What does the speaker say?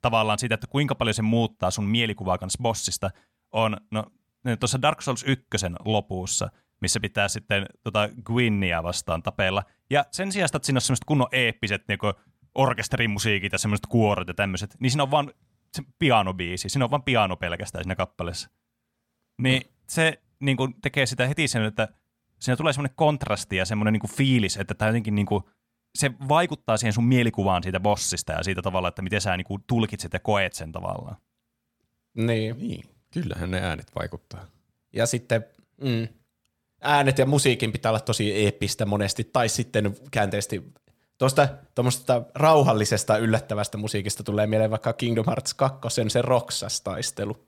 tavallaan siitä, että kuinka paljon se muuttaa sun mielikuvaa kanssa bossista, on no, tuossa Dark Souls 1 lopussa, missä pitää sitten tota Gwynnia vastaan tapella. Ja sen sijaan, että siinä on semmoiset kunnon eeppiset niinku, orkesterimusiikit ja semmoiset kuoret ja tämmöiset, niin siinä on vaan pianobiisi, siinä on vaan piano pelkästään siinä kappaleessa. Niin, se niin tekee sitä heti sen, että sinne tulee semmoinen kontrasti ja semmoinen niin fiilis, että niin kun, se vaikuttaa siihen sun mielikuvaan siitä bossista ja siitä tavalla, että miten sä niin tulkitset ja koet sen tavallaan. Niin, niin. kyllähän ne äänet vaikuttaa. Ja sitten mm, äänet ja musiikin pitää olla tosi epistä monesti, tai sitten käänteisesti tuosta rauhallisesta yllättävästä musiikista tulee mieleen vaikka Kingdom Hearts 2, sen se taistelu